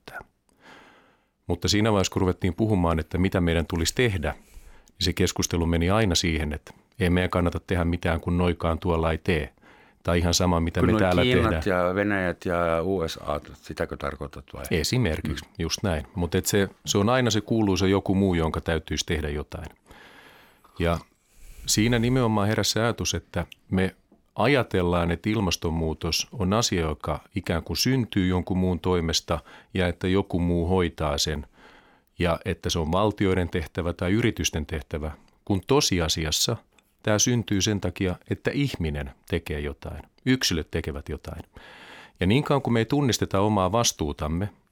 Mutta siinä vaiheessa, kun ruvettiin puhumaan, että mitä meidän tulisi tehdä, niin se keskustelu meni aina siihen, että ei meidän kannata tehdä mitään, kun noikaan tuolla ei tee. Tai ihan sama, mitä Kyllä, me täällä Kiinat tehdään. ja Venäjät ja USA, sitäkö tarkoitat? Vai? Esimerkiksi, just näin. Mutta se, se on aina se kuuluisa joku muu, jonka täytyisi tehdä jotain. Ja siinä nimenomaan herässä ajatus, että me ajatellaan, että ilmastonmuutos on asia, joka ikään kuin syntyy jonkun muun toimesta, ja että joku muu hoitaa sen, ja että se on valtioiden tehtävä tai yritysten tehtävä, kun tosiasiassa – Tämä syntyy sen takia, että ihminen tekee jotain, yksilöt tekevät jotain. Ja niin kauan kuin me ei tunnisteta omaa vastuutamme,